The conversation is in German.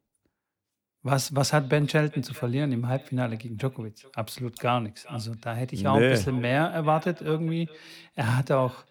was, was hat Ben Shelton zu verlieren im Halbfinale gegen Djokovic? Absolut gar nichts. Also da hätte ich auch nee. ein bisschen mehr erwartet irgendwie. Er hat auch